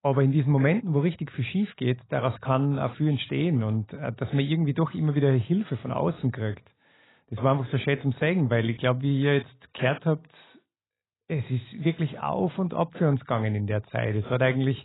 Aber in diesen Momenten, wo richtig viel schief geht, daraus kann auch viel entstehen und dass man irgendwie doch immer wieder Hilfe von außen kriegt. Das war einfach so schön zum Segen, weil ich glaube, wie ihr jetzt gehört habt, es ist wirklich auf und ab für uns gegangen in der Zeit. Es hat eigentlich